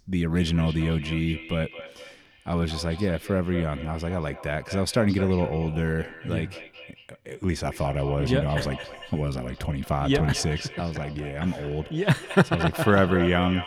the original, the OG, but I was just like, yeah, forever young. I was like, I like that because I was starting to get a little older, like at least i thought i was yeah. you know i was like what was i like 25 26 yeah. i was like yeah i'm old yeah. so i was like forever young